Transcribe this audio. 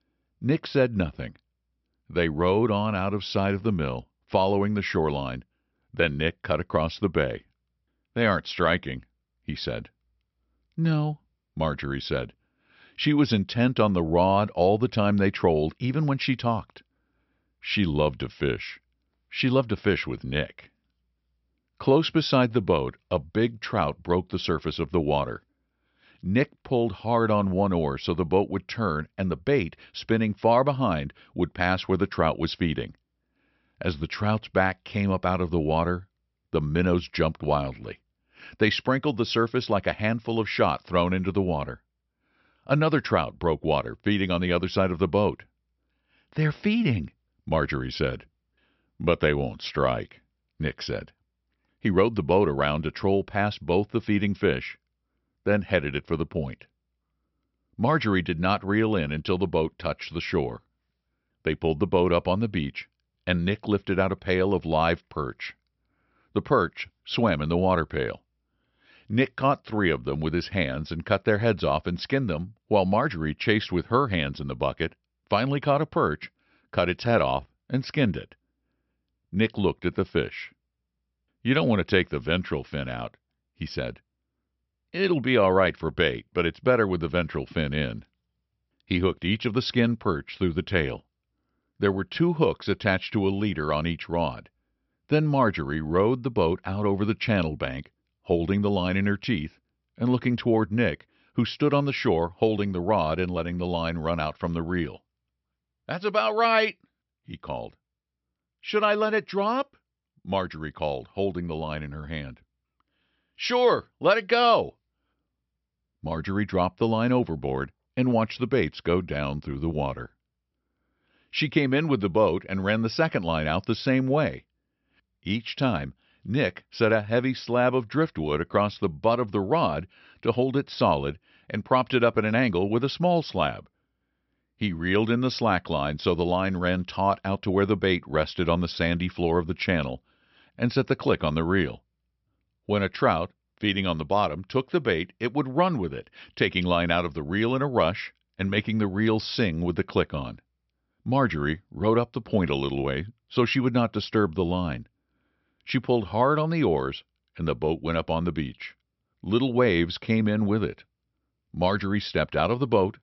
Nick said nothing. They rowed on out of sight of the mill, following the shoreline. Then Nick cut across the bay. They aren't striking, he said. No, Marjorie said. She was intent on the rod all the time they trolled, even when she talked. She loved to fish. She loved to fish with Nick. Close beside the boat, a big trout broke the surface of the water. Nick pulled hard on one oar so the boat would turn and the bait, spinning far behind, would pass where the trout was feeding. As the trout's back came up out of the water, the minnows jumped wildly. They sprinkled the surface like a handful of shot thrown into the water. Another trout broke water, feeding on the other side of the boat. They're feeding, Marjorie said. But they won't strike, Nick said. He rowed the boat around to troll past both the feeding fish then headed it for the point. Marjorie did not reel in until the boat touched the shore. They pulled the boat up on the beach, and Nick lifted out a pail of live perch. The perch swam in the water pail. Nick caught three of them with his hands and cut their heads off and skinned them, while Marjorie chased with her hands in the bucket, finally caught a perch, cut its head off, and skinned it. Nick looked at the fish. You don't want to take the ventral fin out, he said. It'll be all right for bait, but it's better with the ventral fin in. He hooked each of the skin perch through the tail. There were two hooks attached to a leader on each rod. Then Marjorie rowed the boat out over the channel bank, holding the line in her teeth, and looking toward Nick, who stood on the shore holding the rod and letting the line run out from the reel. That's about right, he called. Should I let it drop? Marjorie called, holding the line in her hand. Sure, let it go. Marjorie dropped the line overboard and watched the baits go down through the water. She came in with the boat and ran the second line out the same way. Each time, Nick set a heavy slab of driftwood across the butt of the rod to hold it solid and propped it up at an angle with a small slab. He reeled in the slack line so the line ran taut out to where the bait rested on the sandy floor of the channel and set the click on the reel. When a trout feeding on the bottom took the bait it would run with it taking line out of the reel in a rush and making the reel sing with the click on. marjorie rode up the point a little way so she would not disturb the line she pulled hard on the oars and the boat went up on the beach little waves came in with it marjorie stepped out of the boat